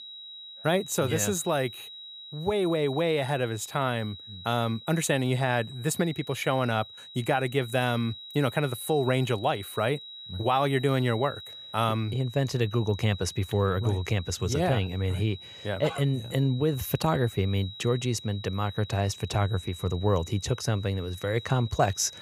right? So this yeah. is like way way way ahead of his time. Um, understanding you had this many people showing up, you got to give them you know kind of the full range of life, right? while you're doing your work. Um, he invented a Google Campus before a Google right. Campus was yeah, a thing. I mean, right. he yeah. and and with photography, I mean, George Eastman democratized photography for the world. He took something that was very complex